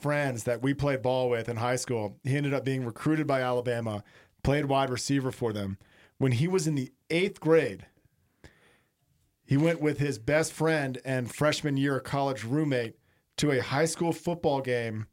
friends that we played ball with in high school, he ended up being recruited by Alabama, played wide receiver for them when he was in the eighth grade he went with his best friend and freshman year college roommate to a high school football game